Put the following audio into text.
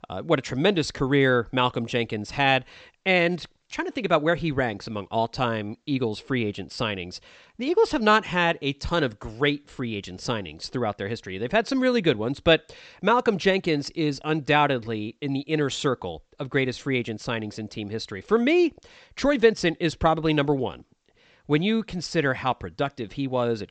Uh, what a tremendous career Malcolm Jenkins had. And trying to think about where he ranks among all time Eagles free agent signings. The Eagles have not had a ton of great free agent signings throughout their history. They've had some really good ones, but Malcolm Jenkins is undoubtedly in the inner circle of greatest free agent signings in team history. For me, Troy Vincent is probably number one. When you consider how productive he was at